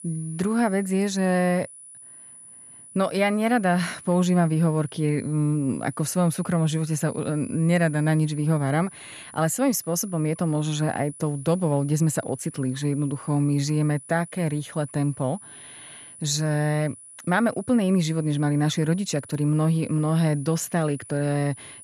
druhá vec je, že No ja nerada používam výhovorky, ako v svojom súkromnom živote sa nerada na nič vyhováram, ale svojím spôsobom je to možno, že aj tou dobou, kde sme sa ocitli, že jednoducho my žijeme také rýchle tempo, že máme úplne iný život, než mali naši rodičia, ktorí mnohé, mnohé dostali, ktoré